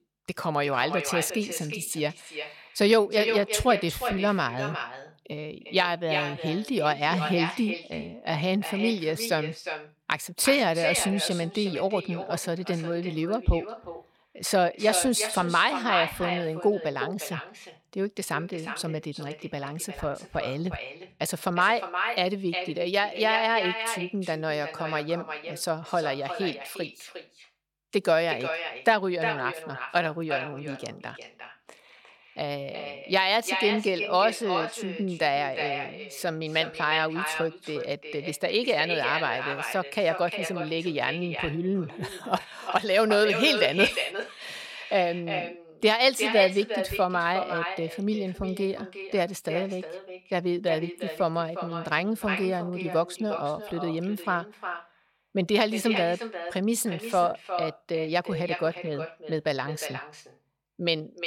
Det kommer jo aldrig til at ske, som de siger. Så jo, jeg, jeg tror, at det fylder meget. Jeg har været heldig og er heldig at have en familie, som accepterer det og synes, at det er i orden, og så er det den måde, vi lever på. Så jeg synes, for mig har jeg fundet en god balance. Det er jo ikke det samme som, at det er den rigtige balance for, for alle. Altså, for mig er det vigtigt, at jeg, jeg er ikke typen, der når jeg kommer hjem, så holder jeg helt fri. Det gør jeg ikke. Der ryger nogle aftener, og der ryger nogle weekender. Jeg er til gengæld også typen, der, er, som min mand plejer at udtrykke det, at hvis der ikke er noget arbejde, så kan jeg godt ligesom lægge hjernen på hylden og, og lave noget helt andet. Det har altid været vigtigt for mig, at familien fungerer. Det er det stadigvæk. Det har været vigtigt for mig, at mine drenge fungerer, nu de er de voksne og flyttet hjemmefra. Men det har ligesom været præmissen for, at jeg kunne have det godt med, med balancen. Men